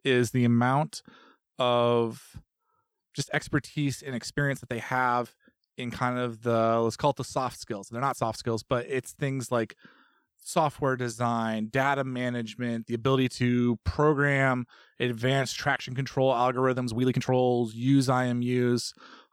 is the amount of just expertise and experience that they have in kind of the let's call it the soft skills. They're not soft skills, but it's things like. Software design, data management, the ability to program advanced traction control algorithms, wheelie controls, use IMUs.